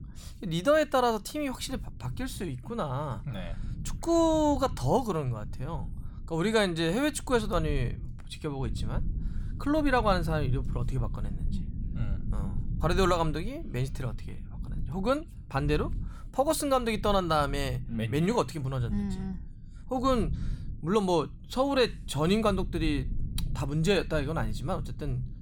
리더에 따라서 팀이 확실히 바, 바뀔 수 있구나. 음, 음. 네. 축구가 더 그런 것 같아요. 그러니까 우리가 이제 해외 축구에서도 아니, 지켜보고 있지만, 클럽이라고 하는 사람이 리오프를 어떻게 바꿔냈는지, 음, 음. 어, 바르데올라 감독이, 맨시티를 어떻게 바꿔냈는지, 혹은 반대로, 퍼거슨 감독이 떠난 다음에 음. 메뉴가 어떻게 무너졌는지, 음. 혹은 물론 뭐 서울의 전임 감독들이 다 문제다 였 이건 아니지만 어쨌든